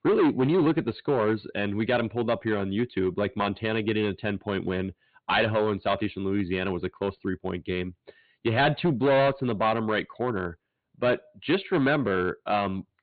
Really, when you look at the scores, and we got them pulled up here on YouTube, like Montana getting a 10 point win, Idaho and Southeastern Louisiana was a close three point game. You had two blowouts in the bottom right corner, but just remember um,